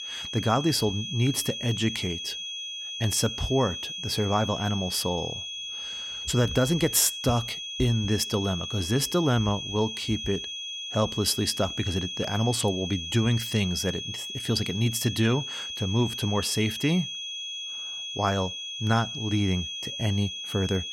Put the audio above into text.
The godly soul needs to educate and support the survival animal soul, so that it doesn't get stuck in this dilemma, because this dilemma will keep it. Helplessly stuck because it, the animal soul will be doing things that it, it feels like it needs to do to move to more safety while not leading to any further